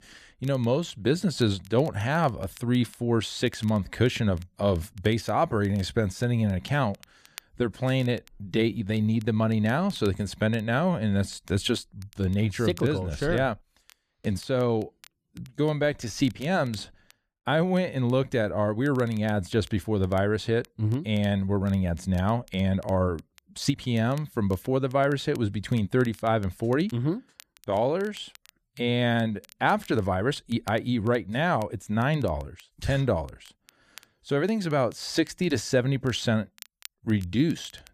you know most businesses don't have a three, four, six month cushion of of base operating expense sending in an account. They're playing it date; they, they need the money now, so they can spend it now, and that's that's just the nature cyclical, of business. Sure. Yeah, and so going back to CPMS, I went and looked at our. We were running ads just before the virus hit, mm-hmm. and we're running ads now, and our. CPM from before the virus hit was between 35 and 40 Mm dollars. And after the virus, i.e. right now, it's nine dollars, ten dollars. So everything's about sixty to seventy percent reduced.